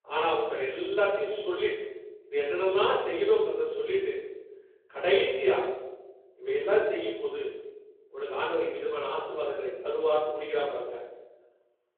ஆனா உன்னை எல்லாத்தையும் சொல்லிட்டு இது என்னென்னலாம் செய்யணுங்கிறத சொல்லிட்டு கடைசியா இவையெல்லாம் செய்யும் போது உனக்கு ஆண்டவர் இவ்விதமான ஆசீர்வாதங்களை தருவார்னு முடிக்கிறான்